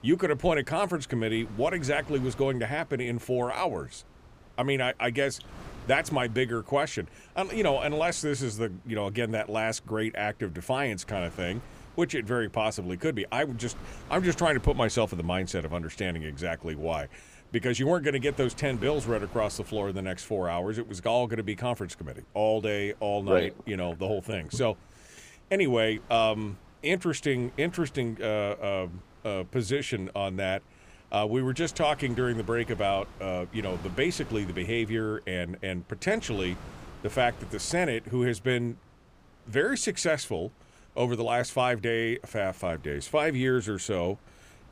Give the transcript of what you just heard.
you could appoint a conference committee what exactly was going to happen in four hours i mean i, I guess that's my bigger question um, you know unless this is the you know again that last great act of defiance kind of thing which it very possibly could be i would just i'm just trying to put myself in the mindset of understanding exactly why because you weren't going to get those ten bills read right across the floor in the next four hours it was all going to be conference committee all day all night right. you know the whole thing so anyway um interesting interesting uh, uh uh, position on that., uh, we were just talking during the break about, uh, you know, the basically the behavior and and potentially the fact that the Senate, who has been very successful over the last five day, five five days, five years or so